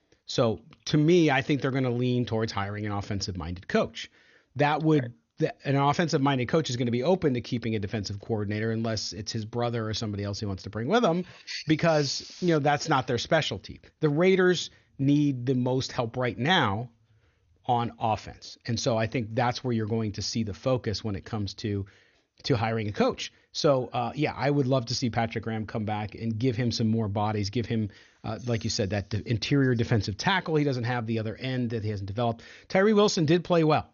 So to me I think they're going to lean towards hiring an offensive minded coach. That would th- an offensive minded coach is going to be open to keeping a defensive coordinator unless it's his brother or somebody else he wants to bring with him because you know that's not their specialty. The Raiders need the most help right now on offense. And so I think that's where you're going to see the focus when it comes to, to hiring a coach. So, uh, yeah, I would love to see Patrick Graham come back and give him some more bodies, give him, uh, like you said, that de- interior defensive tackle. He doesn't have the other end that he hasn't developed. Tyree Wilson did play well